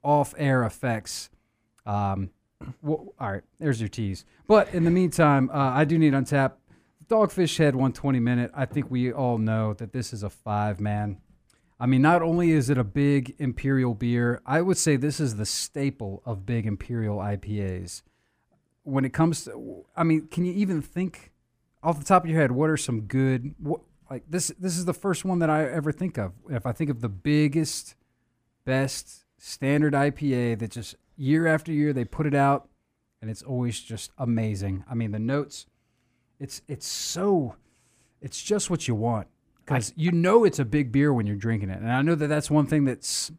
off air effects. Um. Well, all right. There's your tease. But in the meantime, uh, I do need to untap Dogfish Head One Twenty Minute. I think we all know that this is a five man. I mean, not only is it a big Imperial beer, I would say this is the staple of big Imperial IPAs. When it comes to, I mean, can you even think off the top of your head what are some good what, like this? This is the first one that I ever think of. If I think of the biggest, best standard IPA that just year after year they put it out and it's always just amazing i mean the notes it's it's so it's just what you want because you know it's a big beer when you're drinking it and i know that that's one thing that's